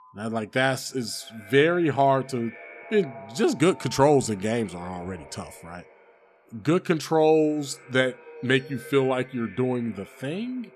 And like that's is very hard to it, just good controls in games are already tough right good controls that make you feel like you're doing the thing